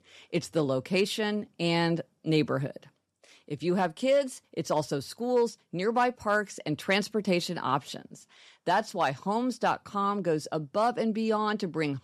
it's the location and neighborhood. If you have kids, it's also schools, nearby parks, and transportation options. That's why homes.com goes above and beyond to bring